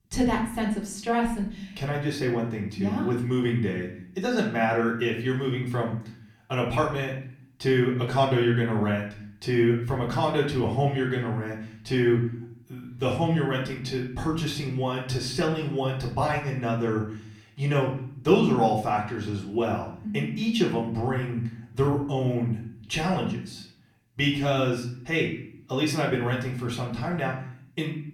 to that sense of stress and can i just say one thing too yeah. with moving day it doesn't matter if you're moving from an apartment to a condo you're gonna rent, to from a condo to a home you're gonna rent, to the home you're renting, to purchasing one, to selling one, to buying another. You know, those are all factors as well. Mm-hmm. And each of them bring their own challenges. Because hey, Elise and I've been renting for some time now. In